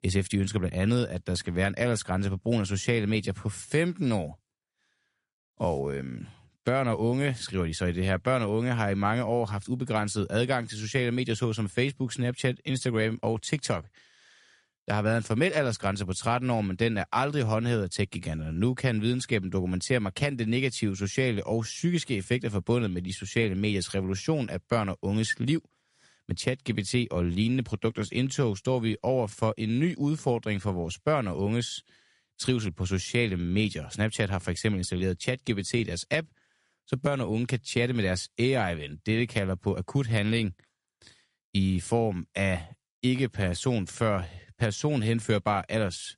SF de ønsker blandt andet, at der skal være en aldersgrænse på brugen af sociale medier på 15 år. Og øhm, børn og unge skriver de så i det her: børn og unge har i mange år haft ubegrænset adgang til sociale medier såsom Facebook, Snapchat, Instagram og TikTok. Der har været en formel aldersgrænse på 13 år, men den er aldrig håndhævet af tech-giganterne. Nu kan videnskaben dokumentere det negative sociale og psykiske effekter forbundet med de sociale mediers revolution af børn og unges liv. Med ChatGPT og lignende produkters indtog, står vi over for en ny udfordring for vores børn og unges trivsel på sociale medier. Snapchat har for eksempel installeret ChatGPT i deres app, så børn og unge kan chatte med deres AI-ven. det de kalder på akut handling i form af ikke person før personhenførbar